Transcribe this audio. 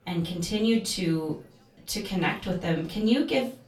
and continued to to connect with them can you give